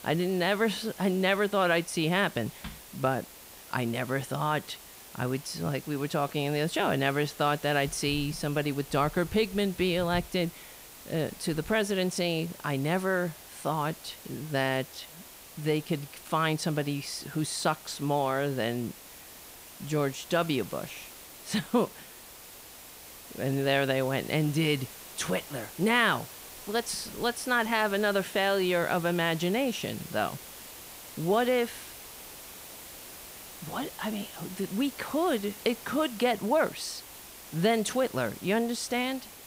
I, didn't ever, I never thought i'd see happen but i never thought i would like we were talking in the other show i never thought that i'd see somebody with darker pigment be elected uh, to the presidency i never thought that they could find somebody who sucks more than george w bush so and there they went and did Twitter now Let's, let's not have another failure of imagination, though. What if, what, I mean, we could, it could get worse than Twitter. You understand?